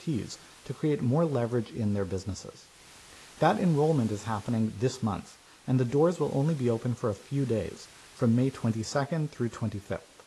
to create more leverage in their businesses. That enrollment is happening this month. And the doors will only be open for a few days, from May 22nd through 25th.